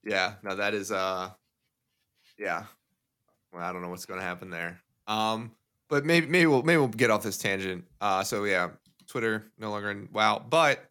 yeah no, that is uh yeah well i don't know what's gonna happen there um but maybe, maybe we'll maybe we'll get off this tangent uh so yeah twitter no longer in wow but